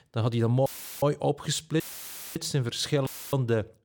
Dan had hij dat mooi opgesplitst in verschillende